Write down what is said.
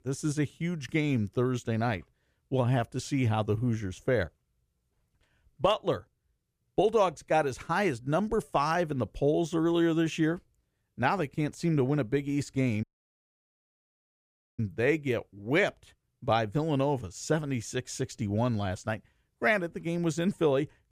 This is a huge game Thursday night. We'll have to see how the Hoosiers fare. Butler, Bulldogs got as high as number five in the polls earlier this year. Now they can't seem to win a Big East game, they get whipped. By Villanova, 76-61 last night. Granted, the game was in Philly.